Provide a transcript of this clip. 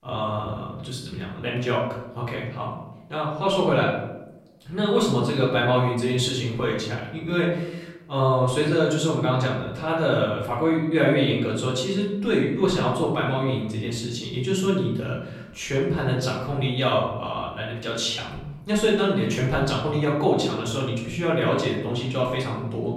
呃，就是怎么样 l a m b joke。OK，好，那话说回来。那为什么这个白帽运营这件事情会起来？因为，呃，随着就是我们刚刚讲的，它的法规越来越严格之后，其实对于如果想要做白帽运营这件事情，也就是说你的全盘的掌控力要啊、呃、来的比较强。那所以当你的全盘掌控力要够强的时候，你就必须要了解的东西就要非常多